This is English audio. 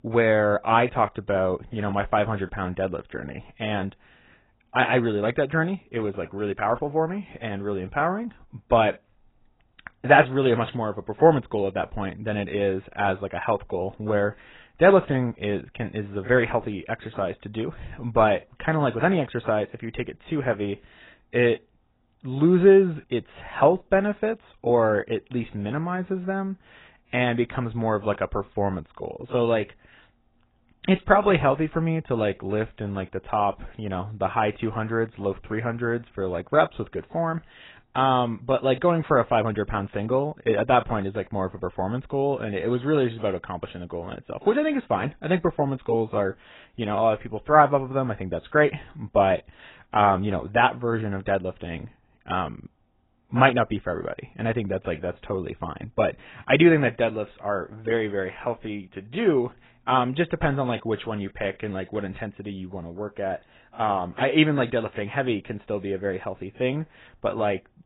where I talked about, you know, my 500 pound deadlift journey. And I really like that journey. It was like really powerful for me and really empowering. But that's really a much more of a performance goal at that point than it is as like a health goal, where deadlifting is can is a very healthy exercise to do. But kind of like with any exercise, if you take it too heavy, it loses its health benefits or at least minimizes them and becomes more of like a performance goal. So like it's probably healthy for me to like lift in like the top you know the high 200s low 300s for like reps with good form um but like going for a 500 pound single it, at that point is like more of a performance goal and it was really just about accomplishing the goal in itself which i think is fine i think performance goals are you know a lot of people thrive off of them i think that's great but um you know that version of deadlifting um might not be for everybody and i think that's like that's totally fine but i do think that deadlifts are very very healthy to do um just depends on like which one you pick and like what intensity you want to work at um i even like deadlifting heavy can still be a very healthy thing but like